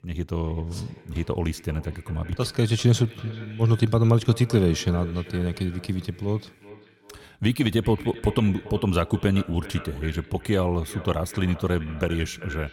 nech, je to, nech je to olistené tak, ako má byť. To je, či ne sú možno tým pádom maličko citlivejšie na, na tie nejaké teplot? plod? teplot po, po, po tom zakúpení určite. Hej, že pokiaľ sú to rastliny, ktoré berieš že